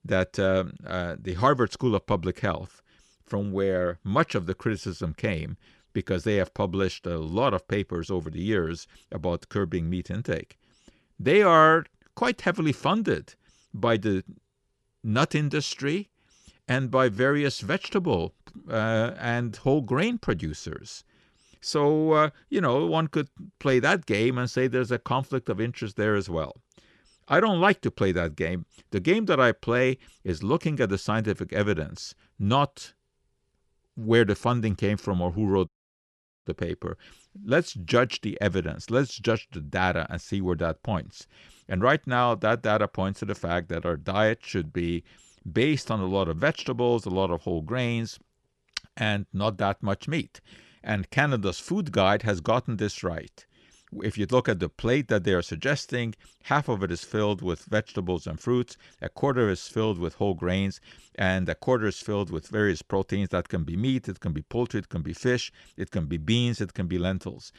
that um, uh, the Harvard School of Public Health, from where much of the criticism came, because they have published a lot of papers over the years about curbing meat intake, they are quite heavily funded by the nut industry and by various vegetable uh, and whole grain producers. So, uh, you know, one could play that game and say there's a conflict of interest there as well. I don't like to play that game. The game that I play is looking at the scientific evidence, not where the funding came from or who wrote the paper. Let's judge the evidence. Let's judge the data and see where that points. And right now, that data points to the fact that our diet should be based on a lot of vegetables, a lot of whole grains, and not that much meat. And Canada's Food Guide has gotten this right. If you look at the plate that they are suggesting, half of it is filled with vegetables and fruits, a quarter is filled with whole grains, and a quarter is filled with various proteins. That can be meat, it can be poultry, it can be fish, it can be beans, it can be lentils.